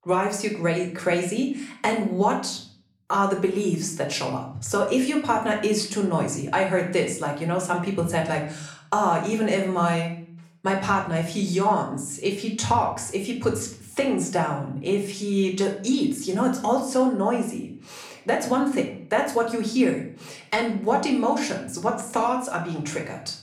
drives you gra- crazy, and what are the beliefs that show up. So, if your partner is too noisy, I heard this, like, you know, some people said, like, ah, oh, even if my. My partner, if he yawns, if he talks, if he puts things down, if he just eats, you know, it's all so noisy. That's one thing. That's what you hear. And what emotions, what thoughts are being triggered?